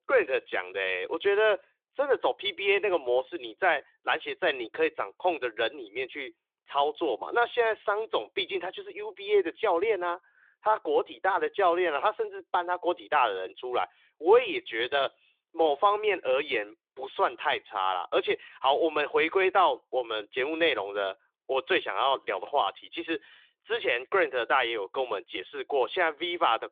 Great 讲的、欸，我觉得真的走 PBA 那个模式，你在篮协在你可以掌控的人里面去操作嘛。那现在商总毕竟他就是 UBA 的教练啊，他国体大的教练啊，他甚至搬他国体大的人出来，我也觉得。某方面而言不算太差啦，而且好，我们回归到我们节目内容的我最想要聊的话题。其实之前 Grant 大爷有跟我们解释过，现在 Viva 的